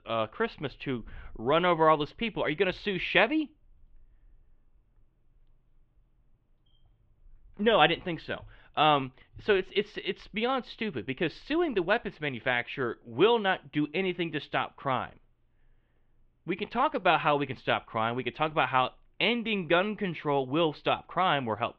uh, Christmas to run over all those people, are you gonna sue Chevy? No, I didn't think so. Um, so it's it's it's beyond stupid because suing the weapons manufacturer will not do anything to stop crime. We can talk about how we can stop crime. We can talk about how ending gun control will stop crime or help